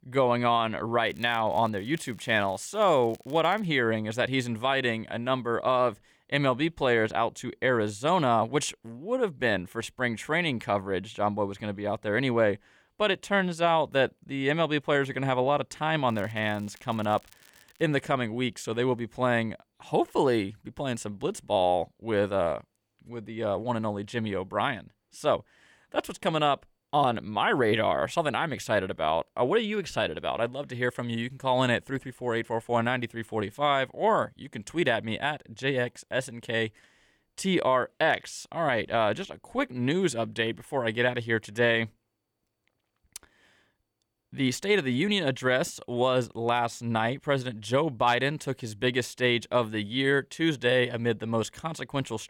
Going on right now on their YouTube channel. So, what I'm hearing is that he's inviting a number of MLB players out to Arizona, which would have been for spring training coverage. John Boy was going to be out there anyway. But it turns out that the MLB players are going to have a lot of time on their hands coming up in the coming weeks. So, they will be playing, hopefully, be playing some blitz ball with, uh, with the uh, one and only Jimmy O'Brien. So, that's what's coming up. On my radar, something I'm excited about. Uh, What are you excited about? I'd love to hear from you. You can call in at 334 844 9345, or you can tweet at me at JXSNKTRX. All right, uh, just a quick news update before I get out of here today. The State of the Union address was last night. President Joe Biden took his biggest stage of the year Tuesday amid the most consequential